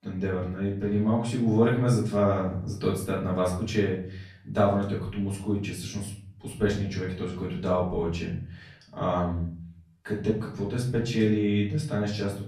Endeavor? И Най- преди малко си говорихме за, това, за този цитат на Васко, че даването е като мускул и че всъщност успешният човек е този, който дава повече. Uh, теб, какво те спечели да станеш част